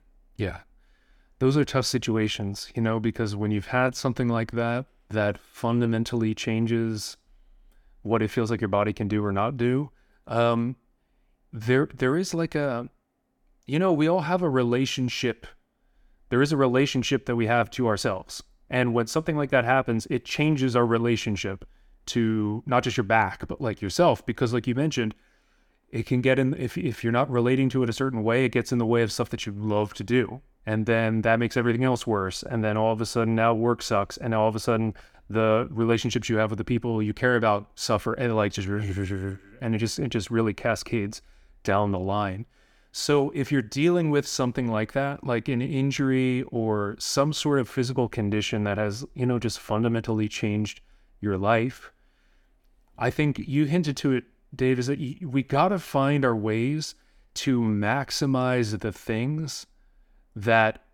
Yeah, those are tough situations, you know, because when you've had something like that that fundamentally changes what it feels like your body can do or not do, um, there, there is like a, you know, we all have a relationship. There is a relationship that we have to ourselves. And when something like that happens, it changes our relationship to not just your back, but like yourself. Because like you mentioned, it can get in if, if you're not relating to it a certain way, it gets in the way of stuff that you love to do. And then that makes everything else worse. And then all of a sudden now work sucks. And all of a sudden the relationships you have with the people you care about suffer. And it like just and it just it just really cascades down the line. So, if you're dealing with something like that, like an injury or some sort of physical condition that has, you know, just fundamentally changed your life, I think you hinted to it, Dave, is that we got to find our ways to maximize the things that,